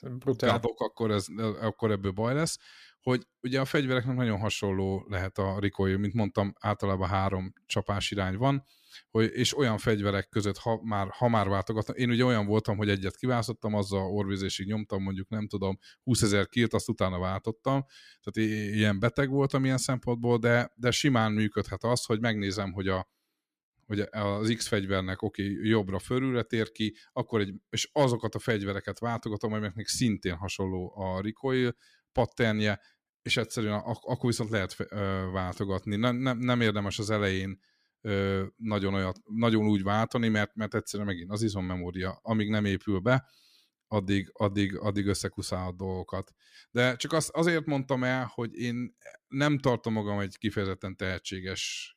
gábok, akkor, ez, akkor ebből baj lesz hogy ugye a fegyvereknek nagyon hasonló lehet a recoil, mint mondtam, általában három csapás irány van, hogy, és olyan fegyverek között, ha már, ha már váltogatom. én ugye olyan voltam, hogy egyet kiválasztottam, azzal orvizésig nyomtam, mondjuk nem tudom, 20 ezer azt utána váltottam, tehát ilyen beteg voltam ilyen szempontból, de, de simán működhet az, hogy megnézem, hogy a, hogy az X fegyvernek oké, jobbra fölülre tér ki, akkor egy, és azokat a fegyvereket váltogatom, amelyeknek szintén hasonló a recoil, patternje, és egyszerűen ak- akkor viszont lehet ö, váltogatni. Nem, nem, nem, érdemes az elején ö, nagyon, olyat, nagyon úgy váltani, mert, mert egyszerűen megint az izommemória, amíg nem épül be, addig, addig, addig összekuszál a dolgokat. De csak az, azért mondtam el, hogy én nem tartom magam egy kifejezetten tehetséges